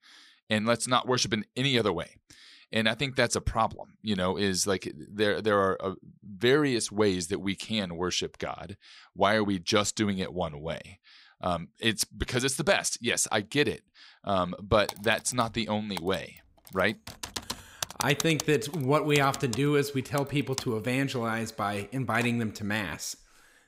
and let's not worship in any other way. And I think that's a problem, you know. Is like there there are various ways that we can worship God. Why are we just doing it one way? Um, it's because it's the best. Yes, I get it, um, but that's not the only way, right? I think that what we often do is we tell people to evangelize by inviting them to mass.